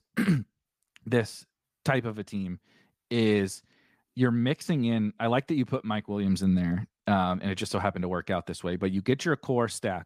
this type of a team is you're mixing in i like that you put mike williams in there um and it just so happened to work out this way but you get your core